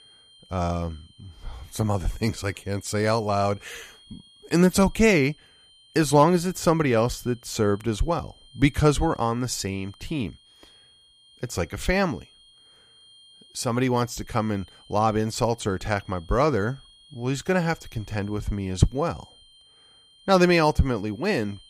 um, some other things I can't say out loud. And that's okay as long as it's somebody else that served as well. Because we're on the same team. It's like a family. Somebody wants to come and lob insults or attack my brother. Well, he's going to have to contend with me as well. Now, they may ultimately win,